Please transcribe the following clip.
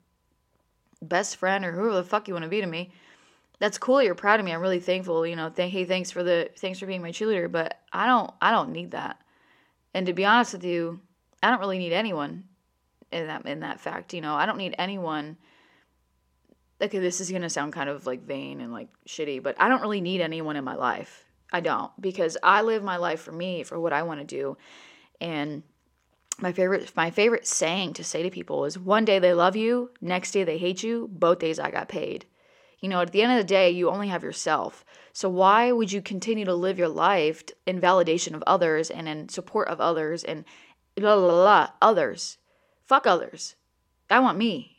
best friend or whoever the fuck you want to be to me that's cool you're proud of me I'm really thankful you know th- hey thanks for the thanks for being my cheerleader but I don't I don't need that and to be honest with you I don't really need anyone in that in that fact you know I don't need anyone. Okay, this is going to sound kind of like vain and like shitty, but I don't really need anyone in my life. I don't, because I live my life for me, for what I want to do. And my favorite my favorite saying to say to people is one day they love you, next day they hate you, both days I got paid. You know, at the end of the day, you only have yourself. So why would you continue to live your life in validation of others and in support of others and blah blah, blah, blah. others? Fuck others. I want me